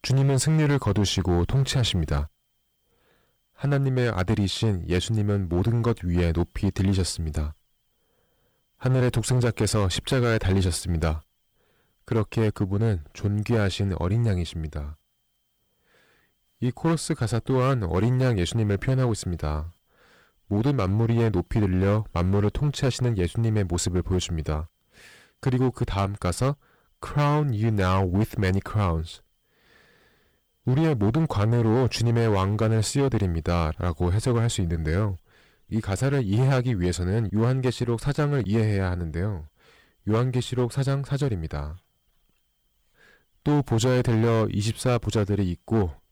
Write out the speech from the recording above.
주님은 승리를 거두시고 통치하십니다. 하나님의 아들이신 예수님은 모든 것 위에 높이 들리셨습니다. 하늘의 독생자께서 십자가에 달리셨습니다. 그렇게 그분은 존귀하신 어린 양이십니다. 이 코러스 가사 또한 어린 양 예수님을 표현하고 있습니다. 모든 만물 위에 높이 들려 만물을 통치하시는 예수님의 모습을 보여줍니다. 그리고 그 다음 가사, Crown you now with many crowns. 우리의 모든 관으로 주님의 왕관을 쓰여 드립니다. 라고 해석을 할수 있는데요. 이 가사를 이해하기 위해서는 요한계시록 사장을 이해해야 하는데요. 요한계시록 4장4절입니다또 보좌에 들려 24 보좌들이 있고